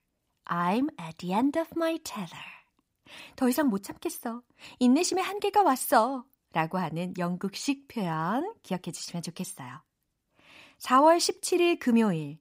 I'm at the end of my tether. 더 이상 못 참겠어. 인내심의 한계가 왔어. 라고 하는 영국식 표현 기억해 주시면 좋겠어요. 4월 17일 금요일